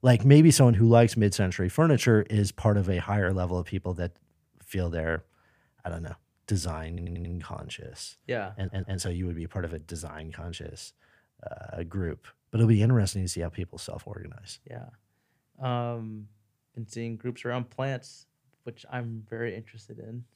Like, maybe someone who likes mid century furniture is part of a higher level of people that feel they're, I don't know, design conscious. Yeah. And so you would be part of a design conscious uh, group. But it'll be interesting to see how people self organize. Yeah. And um, seeing groups around plants. Which I'm very interested in